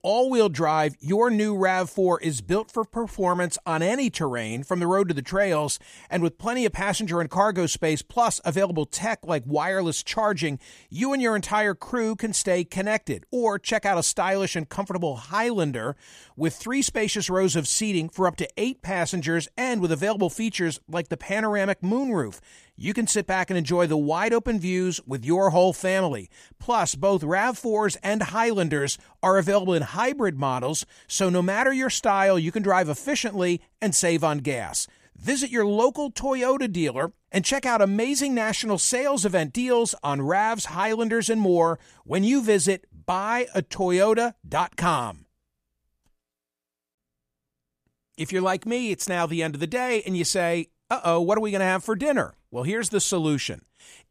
all wheel drive, your new RAV4 is built for performance on any terrain from the road to the trails. And with plenty of passenger and cargo space, plus available tech like wireless charging, you and your entire crew can stay connected. Or check out a stylish and comfortable Highlander with three spacious rows of seating for up to eight passengers and with available features like the panoramic moonroof. You can sit back and enjoy the wide open views with your whole family. Plus, both RAV4s and Highlanders are available in hybrid models, so no matter your style, you can drive efficiently and save on gas. Visit your local Toyota dealer and check out amazing national sales event deals on RAVs, Highlanders, and more when you visit buyatoyota.com. If you're like me, it's now the end of the day and you say, uh oh, what are we going to have for dinner? Well, here's the solution.